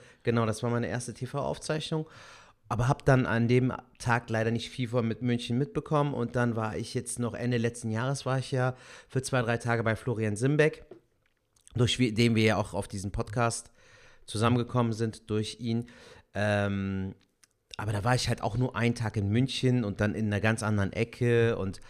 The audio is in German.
genau, das war meine erste TV-Aufzeichnung. Aber habe dann an dem Tag leider nicht FIFA mit München mitbekommen. Und dann war ich jetzt noch Ende letzten Jahres, war ich ja für zwei, drei Tage bei Florian Simbeck, durch den wir ja auch auf diesen Podcast zusammengekommen sind, durch ihn. Ähm, aber da war ich halt auch nur einen Tag in München und dann in einer ganz anderen Ecke. und